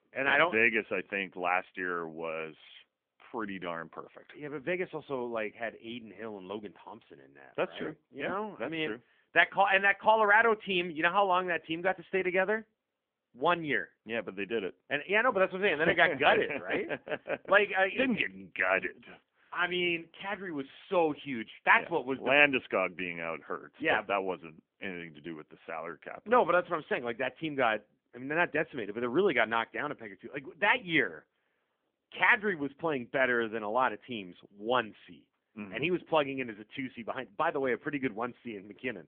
and, and I don't... Vegas, I think last year was pretty darn perfect. Yeah, but Vegas also like had Aiden Hill and Logan Thompson in that. That's right? true. You yeah, know, that's I mean true. that call and that Colorado team. You know how long that team got to stay together? One year. Yeah, but they did it. And yeah, no, but that's what I'm saying. Then it got gutted, right? Like, uh, didn't it, get gutted. I mean, Kadri was so huge. That's yeah. what was Landiscog the- being out hurts. Yeah, it, that wasn't anything to do with the salary cap. No, but that's what I'm saying. Like that team got I mean they're not decimated, but they really got knocked down a peg or two. Like that year Kadri was playing better than a lot of teams 1C. Mm-hmm. And he was plugging in as a 2C behind. By the way, a pretty good 1C in McKinnon.